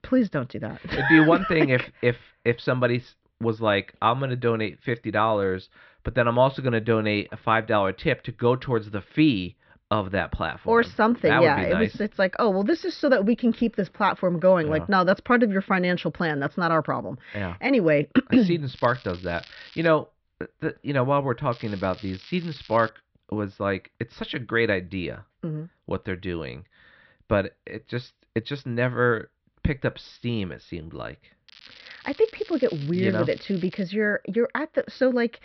Please don't do that. It'd be one thing if, like, if, if somebody was like, I'm gonna donate fifty dollars, but then I'm also gonna donate a five dollar tip to go towards the fee of that platform. Or something, that yeah. It nice. was it's like, oh well this is so that we can keep this platform going. Yeah. Like, no, that's part of your financial plan. That's not our problem. Yeah. Anyway. Seed and spark does that. You know, the, you know, while we're talking about these, Seed and Spark was like, it's such a great idea mm-hmm. what they're doing. But it just it just never picked up steam it seemed like i think people get weird you know? with it too because you're you're at the so like